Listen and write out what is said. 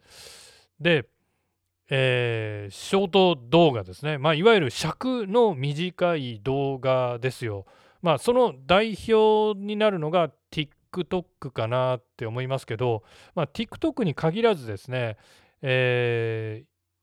で、えー、ショート動画ですねまあいわゆる尺の短い動画ですよまあその代表になるのが TikTok かなって思いますけど、まあ、TikTok に限らずですね